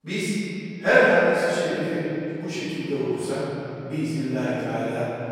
Biz her hadisi şerifi bu şekilde okusak, biiznillahü teala